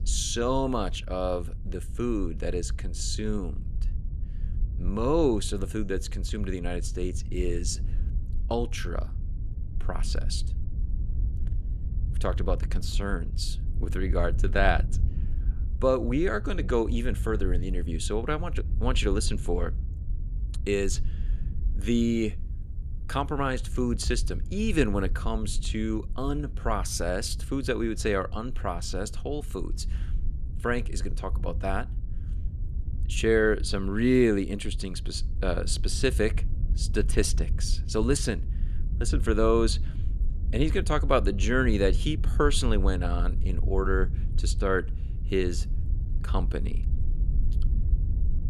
so much of the food that is consumed, most of the food that's consumed in the United States is ultra processed. We've talked about the concerns with regard to that. But we are going to go even further in the interview. So what I want you, want you to listen for is the compromised food system. Even when it comes to unprocessed foods that we would say are unprocessed whole foods, Frank is going to talk about that. Share some really interesting spe- uh, specific statistics. So listen, listen for those. And he's going to talk about the journey that he personally went on in order to start his Company.